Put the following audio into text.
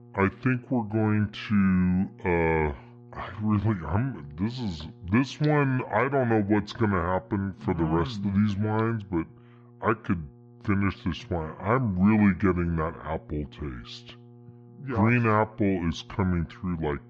I think we're going to uh I really I'm this is this one I don't know what's going to happen for the mm. rest of these wines but I could finish this wine. I'm really getting that apple taste. Yes. Green apple is coming through